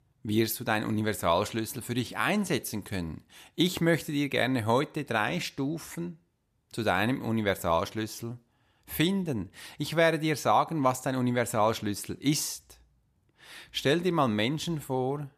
wirst du deinen Universalschlüssel für dich einsetzen können. Ich möchte dir gerne heute drei Stufen zu deinem Universalschlüssel finden. Ich werde dir sagen, was dein Universalschlüssel ist. Stell dir mal Menschen vor,